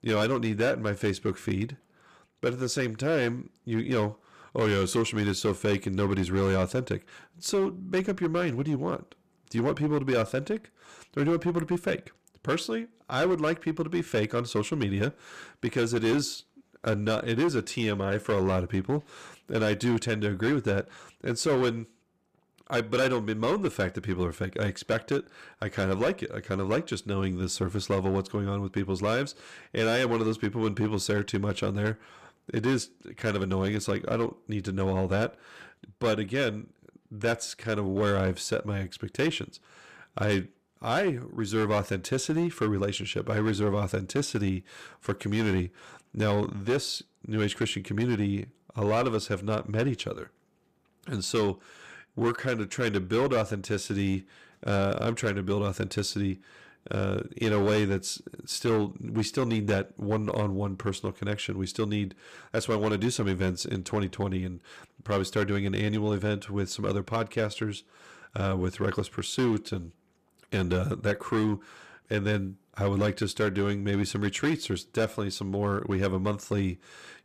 know, I don't need that in my Facebook feed. But at the same time, you you know, oh yeah, social media is so fake and nobody's really authentic. So make up your mind. What do you want? Do you want people to be authentic, or do you want people to be fake? personally i would like people to be fake on social media because it is a not, it is a tmi for a lot of people and i do tend to agree with that and so when i but i don't bemoan the fact that people are fake i expect it i kind of like it i kind of like just knowing the surface level what's going on with people's lives and i am one of those people when people say too much on there it is kind of annoying it's like i don't need to know all that but again that's kind of where i've set my expectations i I reserve authenticity for relationship. I reserve authenticity for community. Now, this New Age Christian community, a lot of us have not met each other. And so we're kind of trying to build authenticity. Uh, I'm trying to build authenticity uh, in a way that's still, we still need that one on one personal connection. We still need, that's why I want to do some events in 2020 and probably start doing an annual event with some other podcasters, uh, with Reckless Pursuit and and uh, that crew, and then I would like to start doing maybe some retreats. There's definitely some more. We have a monthly